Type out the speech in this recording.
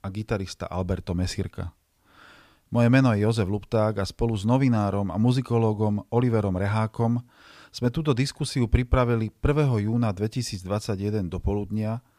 a gitarista Alberto Meshirka. Moje meno je Jozef Lupták a spolu s novinárom a muzikológom Oliverom Rehákom sme túto diskusiu pripravili 1. júna 2021 do poludnia,